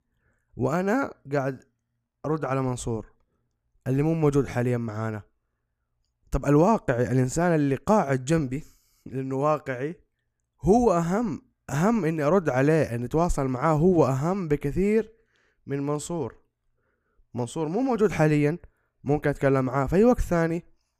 وانا قاعد ارد على منصور اللي مو موجود حاليا معانا طب الواقعي الانسان اللي قاعد جنبي لانه واقعي هو اهم اهم اني ارد عليه ان اتواصل معاه هو اهم بكثير من منصور منصور مو موجود حاليا ممكن اتكلم معاه في أي وقت ثاني